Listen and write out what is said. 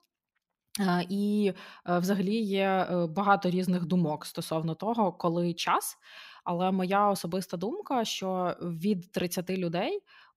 і взагалі є багато різних думок стосовно того, коли час. Але моя особиста думка, що від 30 людей.